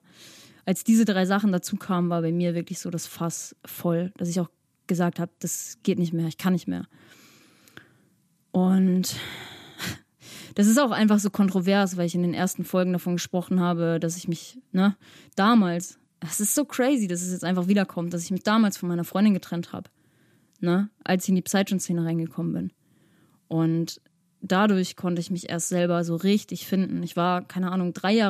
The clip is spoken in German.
Als diese drei Sachen dazu kamen, war bei mir wirklich so das Fass voll, dass ich auch gesagt habe, das geht nicht mehr, ich kann nicht mehr. Und das ist auch einfach so kontrovers, weil ich in den ersten Folgen davon gesprochen habe, dass ich mich, ne, damals, es ist so crazy, dass es jetzt einfach wiederkommt, dass ich mich damals von meiner Freundin getrennt habe, ne, als ich in die Psychon-Szene reingekommen bin. Und dadurch konnte ich mich erst selber so richtig finden. Ich war, keine Ahnung, drei